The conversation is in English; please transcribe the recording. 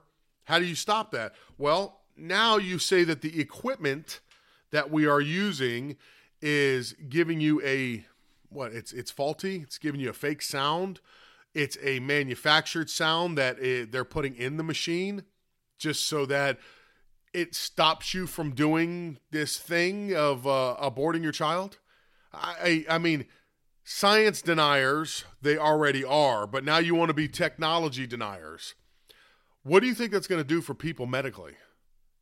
How do you stop that? Well now you say that the equipment that we are using is giving you a what it's it's faulty it's giving you a fake sound it's a manufactured sound that it, they're putting in the machine just so that it stops you from doing this thing of uh, aborting your child I I, I mean, Science deniers, they already are, but now you want to be technology deniers. What do you think that's going to do for people medically?